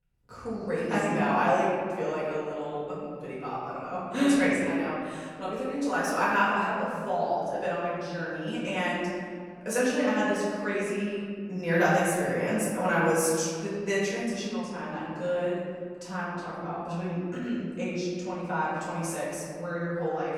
crazy. I know. I like feel like a little bitty bop. I don't know. It's crazy. I know. But I'll be thirty in July. So I have I have evolved a bit on my journey, and essentially, I had this crazy near death experience when I was tr- the, the transitional time. That good. Time we'll talk about between age 25 to 26, where your whole